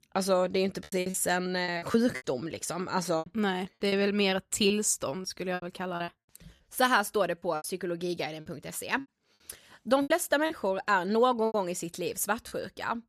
Alltså det är inte precis en eh, sjukdom liksom, alltså, Nej, det är väl mer tillstånd skulle jag väl kalla det Så här står det på psykologiguiden.se De flesta människor är någon gång i sitt liv svartsjuka